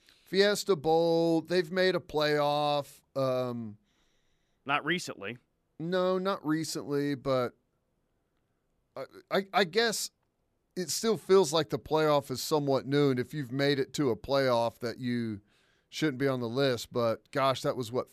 Fiesta Bowl. They've made a playoff um not recently. No, not recently, but I I, I guess it still feels like the playoff is somewhat new and if you've made it to a playoff that you shouldn't be on the list, but gosh that was what